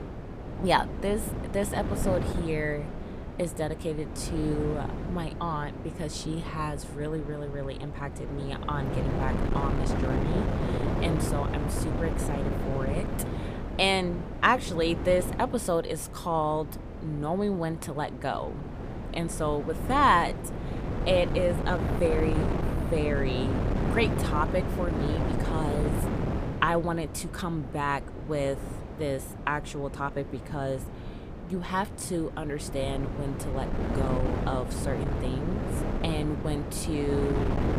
yeah this this episode here is dedicated to my aunt because she has really, really, really impacted me on getting back on this journey. And so I'm super excited for it. And actually, this episode is called Knowing When to Let Go. And so, with that, it is a very, very great topic for me because I wanted to come back with this actual topic because you have to understand when to let go of certain things and when to